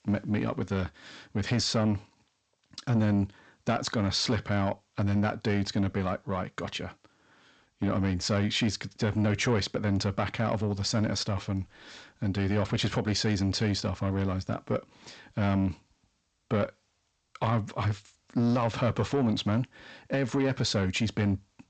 meet up with the with his son. And then that's gonna slip out, and then that dude's gonna be like, Right, gotcha. You know what I mean? So she's to have no choice but then to back out of all the senator stuff and and do the off which is probably season 2 stuff i realized that but um but i i love her performance man every episode she's been